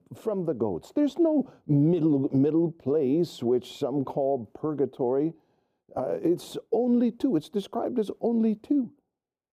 from the goats. There's no middle, middle place, which some call purgatory. Uh, it's only two, it's described as only two.